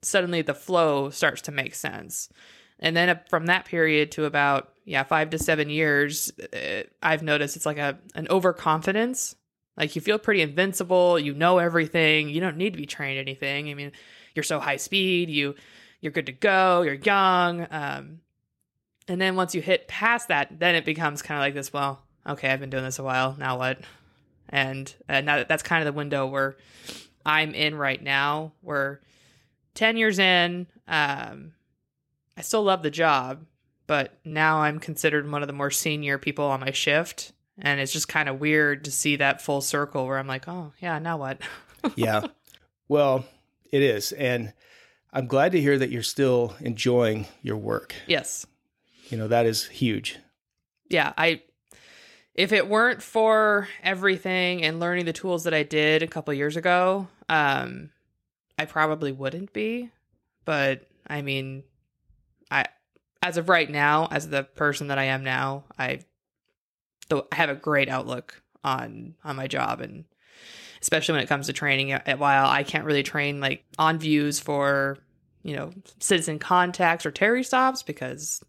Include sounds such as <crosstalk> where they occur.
suddenly the flow starts to make sense. And then from that period to about, yeah, five to seven years, it, I've noticed it's like a, an overconfidence. Like you feel pretty invincible, you know, everything, you don't need to be trained to anything. I mean, you're so high speed, you... You're good to go. You're young. Um, And then once you hit past that, then it becomes kind of like this well, okay, I've been doing this a while. Now what? And now that that's kind of the window where I'm in right now. We're 10 years in. Um, I still love the job, but now I'm considered one of the more senior people on my shift. And it's just kind of weird to see that full circle where I'm like, oh, yeah, now what? <laughs> yeah. Well, it is. And i'm glad to hear that you're still enjoying your work yes you know that is huge yeah i if it weren't for everything and learning the tools that i did a couple of years ago um i probably wouldn't be but i mean i as of right now as the person that i am now i i have a great outlook on on my job and Especially when it comes to training, while I can't really train like on views for, you know, citizen contacts or Terry stops because